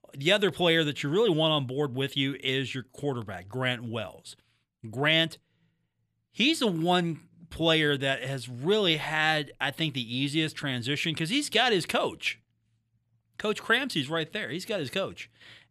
the other player that you really want on board with you is your quarterback, Grant Wells. Grant, he's the one player that has really had, I think, the easiest transition because he's got his coach. Coach Cramsey's right there. He's got his coach.